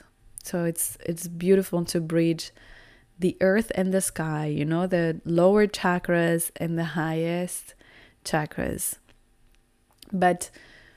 So it's it's beautiful to bridge the earth and the sky. You know the lower chakras and the highest chakras. But